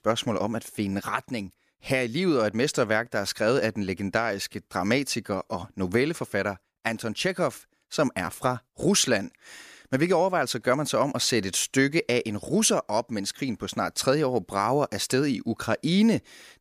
om at finde retning her i livet, og et mesterværk, der er skrevet af den legendariske dramatiker og novelleforfatter Anton Chekhov, som er fra Rusland. Men hvilke overvejelser gør man sig om at sætte et stykke af en russer op mens krigen på snart tredje år brager afsted i Ukraine,